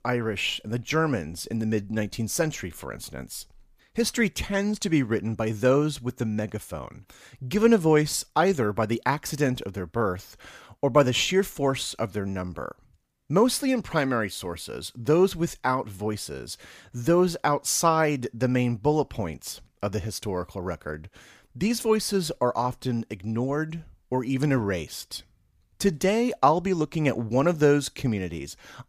Irish and the Germans in the mid 19th century, for instance. History tends to be written by those with the megaphone, given a voice either by the accident of their birth. Or by the sheer force of their number. Mostly in primary sources, those without voices, those outside the main bullet points of the historical record, these voices are often ignored or even erased. Today, I'll be looking at one of those communities